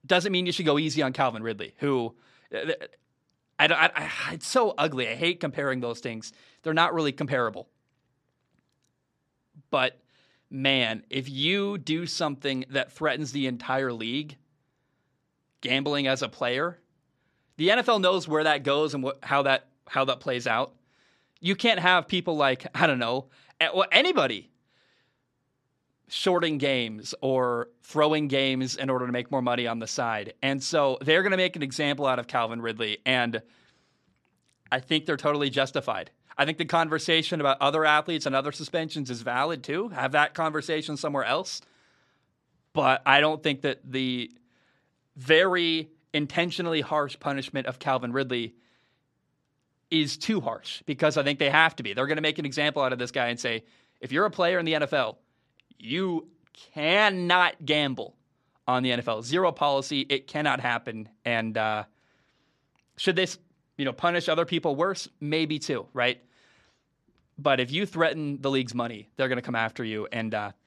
doesn't mean you should go easy on calvin ridley, who, i don't I, I, it's so ugly. i hate comparing those things. they're not really comparable. but, man, if you do something that threatens the entire league, gambling as a player, the nfl knows where that goes and what, how that how that plays out, you can't have people like I don't know well anybody shorting games or throwing games in order to make more money on the side, and so they're going to make an example out of Calvin Ridley, and I think they're totally justified. I think the conversation about other athletes and other suspensions is valid too have that conversation somewhere else, but I don't think that the very intentionally harsh punishment of calvin Ridley is too harsh because i think they have to be they're going to make an example out of this guy and say if you're a player in the nfl you cannot gamble on the nfl zero policy it cannot happen and uh, should this you know punish other people worse maybe too right but if you threaten the league's money they're going to come after you and uh,